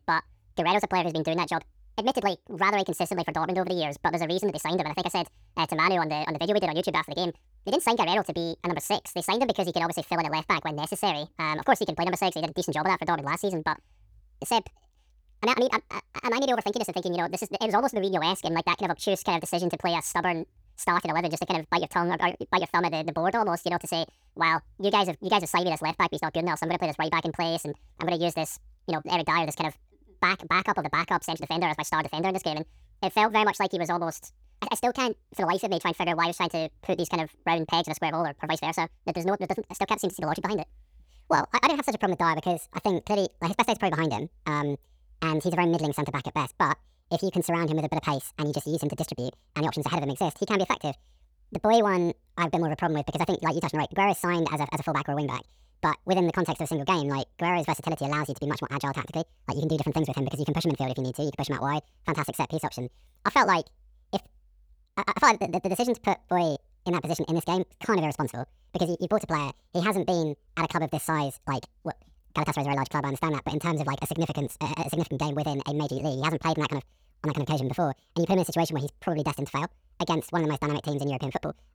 but Guerrero's a player who's been doing that job admittedly rather inconsistently for Dortmund over the years but there's a reason that they signed him and I think I said uh, to Manu on the on the video we did on YouTube after the game they didn't sign Guerrero to be a number six they signed him because he could obviously fill in a left back when necessary um, of course he can play number six and he did a decent job of that for Dortmund last season but Seb I mean i, I Am I maybe overthinking this and thinking, you know, this is it was almost Mourinho esque and like that kind of obtuse kind of decision to play a stubborn start in eleven just to kind of bite your tongue or, or bite your thumb at the the board almost, you know, to say, Well, you guys have you guys have signed me this left back, but he's not good enough. So I'm gonna play this right back in place and I'm gonna use this, you know, Eric Dyer, this kind of back backup of the backup central defender as my star defender in this game. And it felt very much like he was almost I, I still can't for the life of me try and figure out why he was trying to put these kind of round pegs in a square hole or, or vice versa that there's no there doesn't i still can't seem to see the logic behind it well i, I don't have such a problem with Dyer because i think clearly like his best days are probably behind him um and he's a very middling center back at best but if you can surround him with a bit of pace and you just use him to distribute and the options ahead of him exist he can be effective the boy one i've a bit more of a problem with because i think like you touched on the right guerrero is signed as a as a fullback or a wingback but within the context of a single game like guerrero's versatility allows you to be much more agile tactically like you can do different things with him because you can push him in field if you need to you can push him out wide fantastic set piece option i felt like if i, I felt like the, the, the decision to put boy in that position in this game kind of irresponsible because you, you've bought a player he hasn't been at a club of this size like what Galatasaray is a very large club I understand that but in terms of like a significant a, a significant game within a major league he hasn't played in that kind of on that kind of occasion before and you put him in a situation where he's probably destined to fail against one of the most dynamic teams in European football